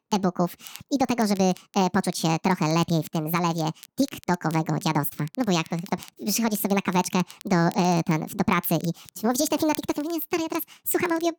e-booków i do tego, żeby poczuć się trochę lepiej w tym zalewie. TikTokowego dziadostwa. No bo jak to, to przychodzisz sobie na kaweczkę do, yy, ten, do pracy i widzieliście ten film na TikTokie? Nie stary, ja teraz słucham